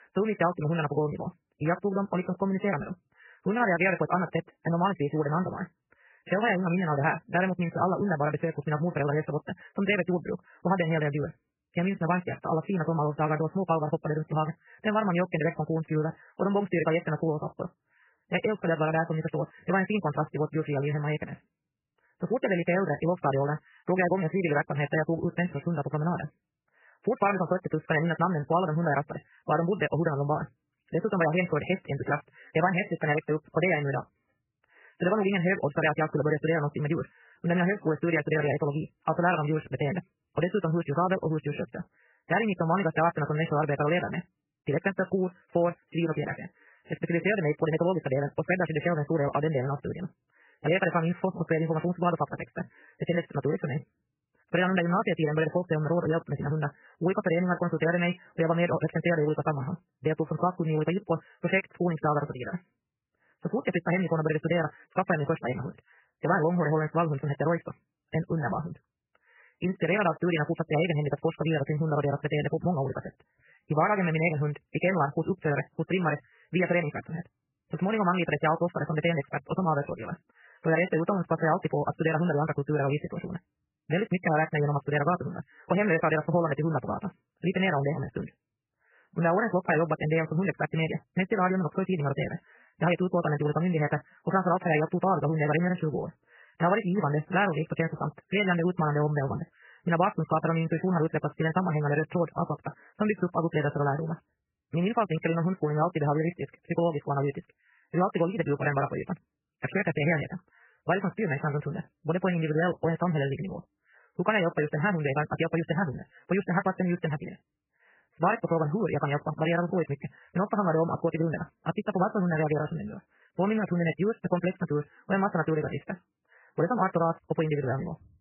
så umgicks jag alltid med hundarna på golvnivå, iakttog dem och liksom kommunicerade med dem. Hundarna reagerade på ett annat sätt än de vanligtvis gjorde med andra barn. Själv har jag inga minnen av det här. Däremot minns jag alla underbara besök hos mina morföräldrar i Österbotten som drev ett jordbruk och hade en hel del djur. Jag minns med varmt hjärta alla fina sommarlovsdagar då små kalvar hoppade runt i hagen. Den varma mjölken direkt från korns och de bångstyriga jättarna solo Jag älskade att vara där som ni förstår. Det var en fin kontrast till vårt djurfria liv hemma i Ekenäs. Så fort jag blev lite äldre, i lågstadieåldern drog jag igång en frivillig verksamhet där jag tog ut människors hundar på promenaden. Fortfarande som 40 puss kan jag minnas namnen på alla de hundar jag rastade var de bodde och hur de var. Dessutom var jag hänförd hästentusiast. Jag var en hästflicka när jag växte upp och det är jag ännu idag. Så det var nog ingen högoddsare att jag skulle börja studera någonting med djur. Under mina högskolestudier studerade jag etologi. Alltså lära om djurs beteende. Och dessutom husdjursavel och husdjursskötsel. Där ingick de vanligaste arterna som människor arbetar och lever med. Till exempel kor, får, svin och fjäderfän. Jag specialiserade mig på den etologiska delen och skräddarsydde själv en stor del av den delen av studierna. Jag letade fram info och skrev informationsblad och faktatexter. Det kändes naturligt för mig. För redan under gymnasietiden började folk be om råd och hjälp med sina hundar Olika föreningar konsulterade mig och jag var med och representerade i olika sammanhang. Det jag tog som sakkunnig i olika jippon, projekt, skolningsdagar och så vidare. Så fort jag flyttade hemifrån och började studera skaffade jag min första egna hund. Det var en långhårig holländsk vallhund som hette Roisto. En underbar hund. Inspirerad av studierna fortsatte jag egenhändigt att forska vidare kring hundar och deras beteende på många olika sätt. I vardagen med min egen hund i kennlar, hos uppförare, hos trimmare, via föreningsverksamhet. Så småningom anlitades jag allt oftare som beteendeexpert och som avelsrådgivare. Då jag reste utomlands passade jag alltid på att studera hundar i andra kulturer och livssituationer. Väldigt mycket har jag lärt mig genom att studera gatuhundar och hemlösa av deras förhållande till hundar på gatan. Lite mer om det om en stund. Under årens lopp har jag jobbat en del som hundexpert i media. Mest i radio, men också i tidningar och TV. Jag har gett utlåtanden till olika myndigheter och framförallt har jag hjälpt otaliga hundägare i mer än 20 år. Det har varit givande, lärorikt och känslosamt, glädjande, utmanande och omvälvande. Mina baskunskaper och min intuition har utvecklats till en sammanhängande röd tråd av fakta som byggts upp av upplevelser och lärdomar. Min infallsvinkel inom hundskolning är alltid behavioristisk, psykologisk och analytisk. Jag vill alltid gå lite djupare än bara på ytan. Jag försöker se helheten. Vad är det som styr människan runt hunden? Både på en individuell och en samhällelig nivå. Hur kan jag hjälpa just den här hundägaren att hjälpa just den här hunden på just den här platsen i just den här tiden? Svaret på frågan hur jag kan hjälpa varierar otroligt mycket, men ofta handlar det om att gå till grunderna. Att titta på varför hunden reagerar som den gör. Påminna att hunden är ett djur med komplex natur och en massa naturliga drifter, både som art och ras och på individuell nivå.